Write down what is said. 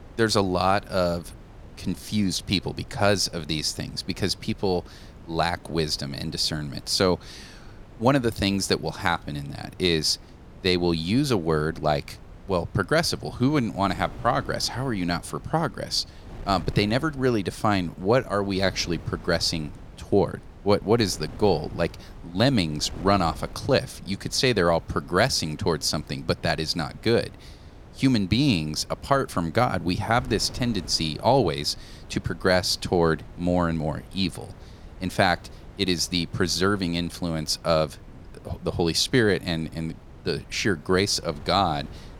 there's a lot of confused people because of these things because people lack wisdom and discernment so one of the things that will happen in that is they will use a word like well progressive well, who wouldn't want to have progress how are you not for progress uh, but they never really define what are we actually progressing toward what, what is the goal? Like lemmings run off a cliff. You could say they're all progressing towards something, but that is not good. Human beings, apart from God, we have this tendency always to progress toward more and more evil. In fact, it is the preserving influence of the Holy Spirit and, and the sheer grace of God,